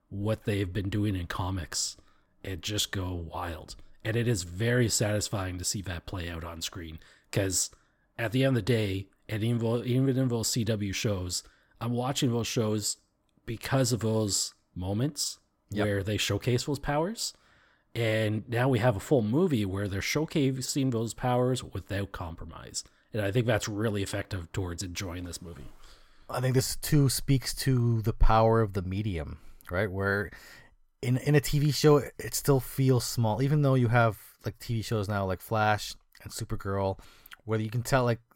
what they've been doing in comics and just go wild. And it is very satisfying to see that play out on screen. Cause at the end of the day, and even, even in those CW shows, I'm watching those shows because of those moments yep. where they showcase those powers. And now we have a full movie where they're showcasing those powers without compromise. And I think that's really effective towards enjoying this movie. I think this too speaks to the power of the medium, right? Where in, in a tv show it, it still feels small even though you have like tv shows now like flash and supergirl where you can tell like